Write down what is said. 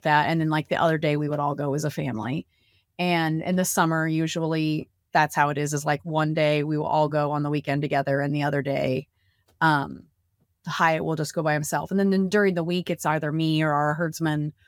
that. And then, like, the other day, we would all go as a family. And in the summer, usually... That's how it is. Is like one day we will all go on the weekend together, and the other day, the um, Hyatt will just go by himself. And then during the week, it's either me or our herdsmen